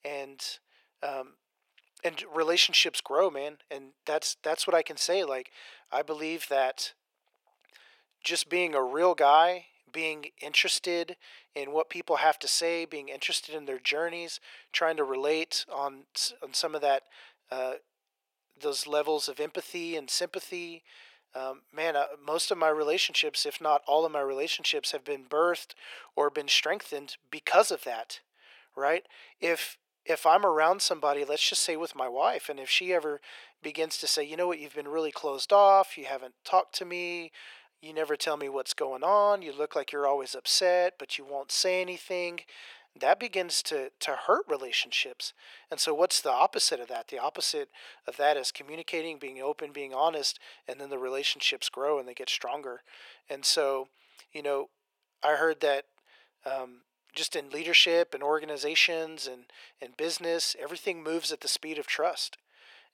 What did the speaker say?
and um, and relationships grow, man. And that's that's what I can say. Like I believe that just being a real guy, being interested in what people have to say, being interested in their journeys, trying to relate on on some of that uh, those levels of empathy and sympathy. Um, man, uh, most of my relationships, if not all of my relationships, have been birthed or been strengthened because of that, right? If if I'm around somebody, let's just say with my wife, and if she ever begins to say, you know what, you've been really closed off, you haven't talked to me you never tell me what's going on you look like you're always upset but you won't say anything that begins to, to hurt relationships and so what's the opposite of that the opposite of that is communicating being open being honest and then the relationships grow and they get stronger and so you know i heard that um, just in leadership and organizations and and business everything moves at the speed of trust